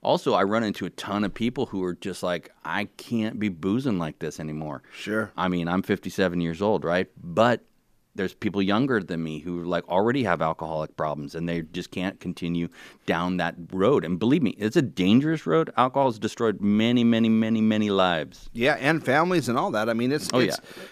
Also, I run into a ton of people who are just like I can't be boozing like this anymore. Sure. I mean, I'm 57 years old, right? But there's people younger than me who like already have alcoholic problems and they just can't continue down that road. And believe me, it's a dangerous road. Alcohol has destroyed many, many, many, many lives. Yeah. And families and all that. I mean, it's, oh, it's yeah.